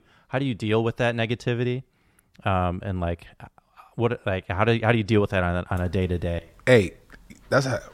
how do you deal with that negativity? Um, and like what like how do you, how do you deal with that on a, on a day to day? Hey. That's a